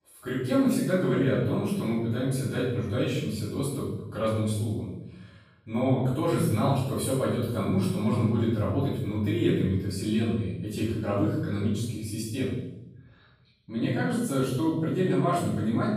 В крипте мы всегда говорили о том, что мы пытаемся дать нуждающимся доступ к разным услугам. Но кто же знал, что все пойдет к тому, что можно будет работать внутри этой метавселенной, этих игровых экономических систем? Мне кажется, что предельно важно